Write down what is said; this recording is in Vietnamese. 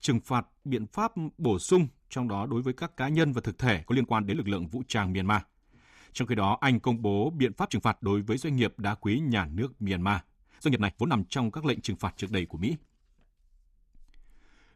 trừng phạt biện pháp bổ sung, trong đó đối với các cá nhân và thực thể có liên quan đến lực lượng vũ trang Myanmar. Trong khi đó, Anh công bố biện pháp trừng phạt đối với doanh nghiệp đá quý nhà nước Myanmar. Doanh nghiệp này vốn nằm trong các lệnh trừng phạt trước đây của Mỹ.